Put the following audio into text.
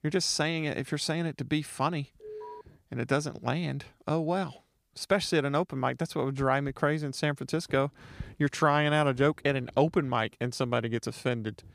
You're just saying it. If you're saying it to be funny and it doesn't land, oh well. Especially at an open mic. That's what would drive me crazy in San Francisco. You're trying out a joke at an open mic and somebody gets offended.